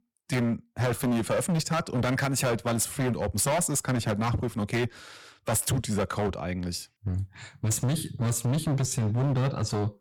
den Helfini veröffentlicht hat, und dann kann ich halt, weil es Free und Open Source ist, kann ich halt nachprüfen: Okay, was tut dieser Code eigentlich? Was mich, was mich ein bisschen wundert, also